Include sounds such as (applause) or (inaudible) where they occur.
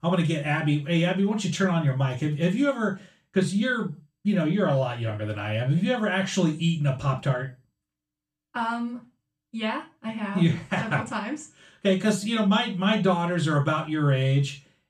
i'm going to get abby hey abby why don't you turn on your mic Have, have you ever because you're you know you're a lot younger than i am have you ever actually eaten a pop tart um yeah i have, (laughs) have. several times okay because you know my my daughters are about your age